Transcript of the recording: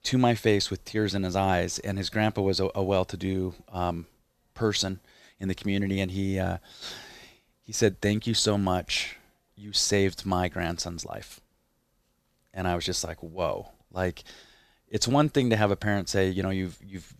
to my face with tears in his eyes and his grandpa was a, a well to do um person in the community and he uh he said thank you so much you saved my grandson's life and i was just like whoa like it's one thing to have a parent say, you know, you've,